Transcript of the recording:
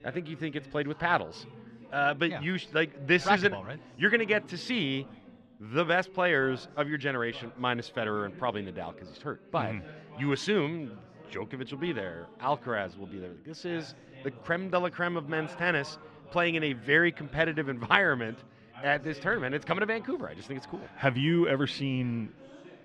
I think you think it's played with paddles. Uh, but yeah. you, sh- like, this isn't. Right? You're going to get to see the best players of your generation, minus Federer and probably Nadal because he's hurt. But mm-hmm. you assume. Djokovic will be there, Alcaraz will be there. Like, this is the creme de la creme of men's tennis playing in a very competitive environment at this tournament. It's coming to Vancouver. I just think it's cool. Have you ever seen